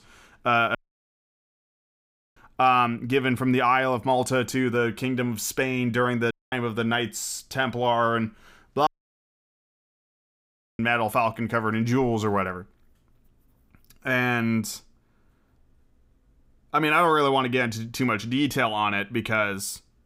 uh, given from the Isle of Malta to the Kingdom of Spain during the time of the Knights Templar, and blah, metal falcon covered in jewels or whatever. And I mean, I don't really want to get into too much detail on it because